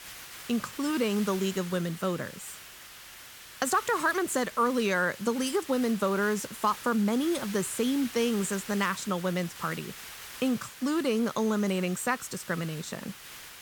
including the League of Women Voters. As Dr. Hartman said earlier, the League of Women Voters fought for many of the same things as the National Women's Party, including eliminating sex discrimination.